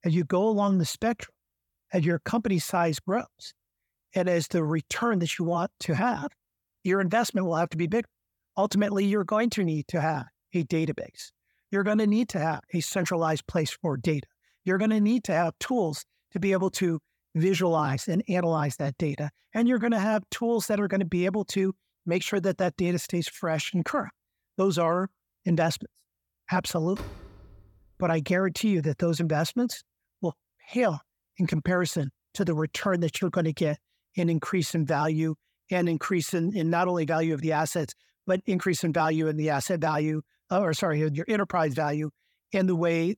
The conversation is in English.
as you go along the spectrum as your company size grows and as the return that you want to have your investment will have to be big ultimately you're going to need to have a database you're going to need to have a centralized place for data you're going to need to have tools to be able to visualize and analyze that data and you're going to have tools that are going to be able to make sure that that data stays fresh and current those are investments, absolute. But I guarantee you that those investments will pale in comparison to the return that you're going to get, in increase in value, and increase in, in not only value of the assets, but increase in value in the asset value, or sorry, in your enterprise value, and the way